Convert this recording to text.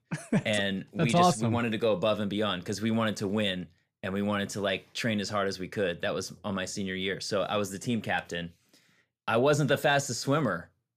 and we awesome. just we wanted to go above and beyond because we wanted to win, and we wanted to like train as hard as we could. That was on my senior year, so I was the team captain. I wasn't the fastest swimmer